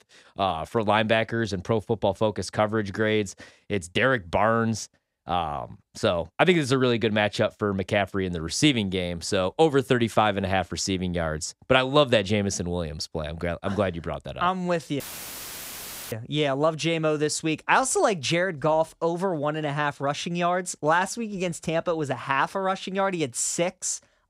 uh, for linebackers and pro football focus coverage grades it's derek barnes um, so I think this is a really good matchup for McCaffrey in the receiving game. So over 35 and a half receiving yards. But I love that Jamison Williams play. I'm glad I'm glad you brought that up. I'm with you. Yeah, love JMO this week. I also like Jared golf over one and a half rushing yards. Last week against Tampa it was a half a rushing yard. He had six.